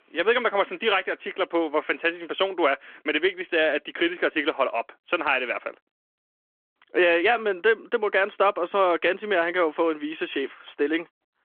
jeg ved ikke om der kommer sådan direkte artikler på hvor fantastisk en person du er, men det vigtigste er at de kritiske artikler holder op. Sådan har jeg det i hvert fald. Ja, ja men det, det må gerne stoppe, og så Gantzimir han kan jo få en vicechef-stilling